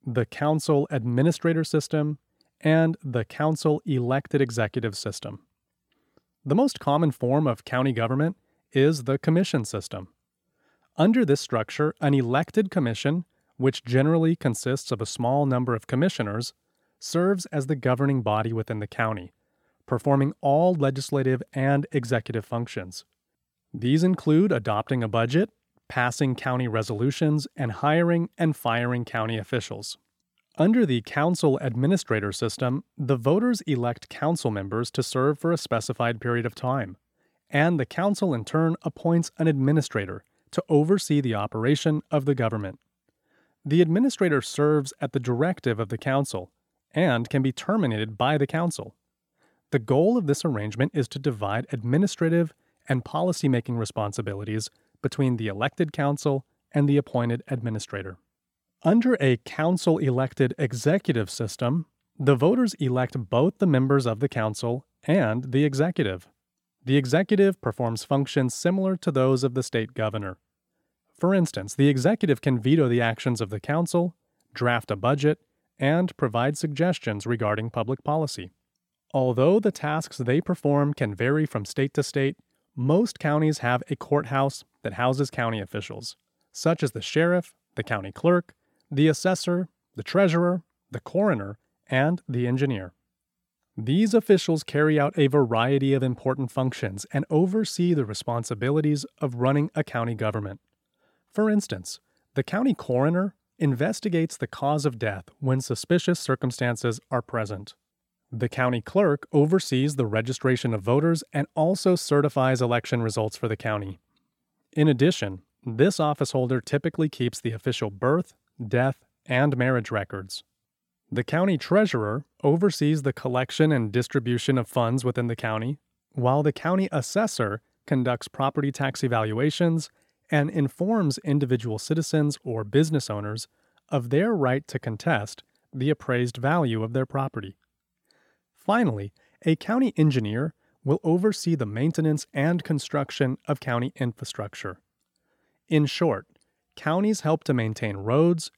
the council administrator system, and the council elected executive system. The most common form of county government is the commission system. Under this structure, an elected commission, which generally consists of a small number of commissioners, serves as the governing body within the county. Performing all legislative and executive functions. These include adopting a budget, passing county resolutions, and hiring and firing county officials. Under the council administrator system, the voters elect council members to serve for a specified period of time, and the council in turn appoints an administrator to oversee the operation of the government. The administrator serves at the directive of the council and can be terminated by the council. The goal of this arrangement is to divide administrative and policymaking responsibilities between the elected council and the appointed administrator. Under a council elected executive system, the voters elect both the members of the council and the executive. The executive performs functions similar to those of the state governor. For instance, the executive can veto the actions of the council, draft a budget, and provide suggestions regarding public policy. Although the tasks they perform can vary from state to state, most counties have a courthouse that houses county officials, such as the sheriff, the county clerk, the assessor, the treasurer, the coroner, and the engineer. These officials carry out a variety of important functions and oversee the responsibilities of running a county government. For instance, the county coroner investigates the cause of death when suspicious circumstances are present. The county clerk oversees the registration of voters and also certifies election results for the county. In addition, this officeholder typically keeps the official birth, death, and marriage records. The county treasurer oversees the collection and distribution of funds within the county, while the county assessor conducts property tax evaluations and informs individual citizens or business owners of their right to contest the appraised value of their property. Finally, a county engineer will oversee the maintenance and construction of county infrastructure. In short, counties help to maintain roads